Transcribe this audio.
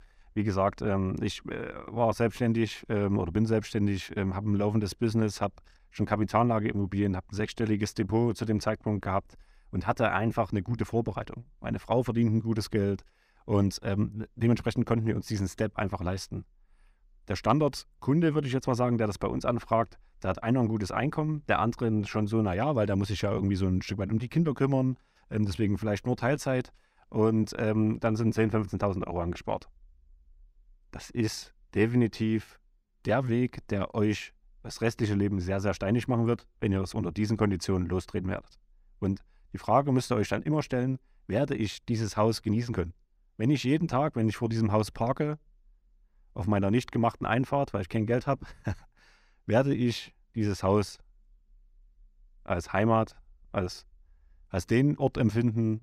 Wie gesagt, ähm, ich äh, war selbstständig ähm, oder bin selbstständig, ähm, habe ein laufendes Business, habe schon Kapitalanlage, Immobilien, habe ein sechsstelliges Depot zu dem Zeitpunkt gehabt und hatte einfach eine gute Vorbereitung. Meine Frau verdient ein gutes Geld und ähm, dementsprechend konnten wir uns diesen Step einfach leisten. Der Standardkunde, würde ich jetzt mal sagen, der das bei uns anfragt, der hat einer ein gutes Einkommen, der andere schon so, naja, weil da muss ich ja irgendwie so ein Stück weit um die Kinder kümmern, deswegen vielleicht nur Teilzeit und dann sind 10.000, 15.000 Euro angespart. Das ist definitiv der Weg, der euch das restliche Leben sehr, sehr steinig machen wird, wenn ihr es unter diesen Konditionen lostreten werdet. Und die Frage müsst ihr euch dann immer stellen, werde ich dieses Haus genießen können? Wenn ich jeden Tag, wenn ich vor diesem Haus parke, auf meiner nicht gemachten Einfahrt, weil ich kein Geld habe, werde ich dieses Haus als Heimat, als, als den Ort empfinden,